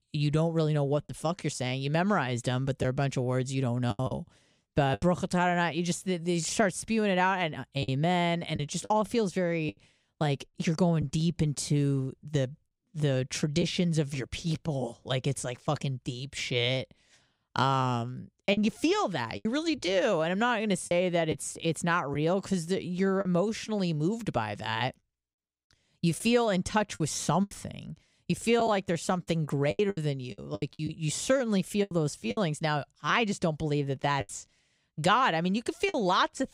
you don't really know what the fuck you're saying. You memorized them, but there are a bunch of words you don't know, but you just, they, they start spewing it out and amen. And it just all feels very like you're going deep into the, the traditions of your people. Like it's like fucking deep shit. Um, and you feel that you really do and i'm not going to say that it's it's not real cuz you're emotionally moved by that you feel in touch with something you feel like there's something greater than you like you you certainly feel those feelings now i just don't believe that that's god i mean you can feel lots of